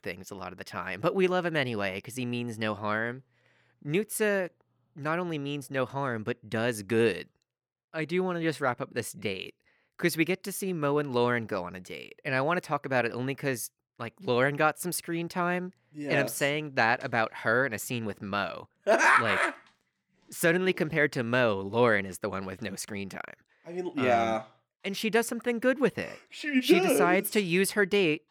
things a lot of the time. But we love him anyway because he means no harm. Nutza not only means no harm, but does good. I do want to just wrap up this date because we get to see Mo and Lauren go on a date. And I want to talk about it only because, like, Lauren got some screen time. Yes. And I'm saying that about her in a scene with Mo. like, Suddenly compared to Mo, Lauren is the one with no screen time. I mean Yeah. Uh, and she does something good with it. She, does. she decides to use her date